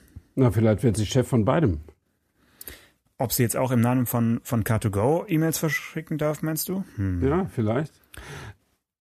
Na, vielleicht wird sie Chef von beidem. Ob sie jetzt auch im Namen von von Car2Go E-Mails verschicken darf, meinst du? Hm. Ja, vielleicht.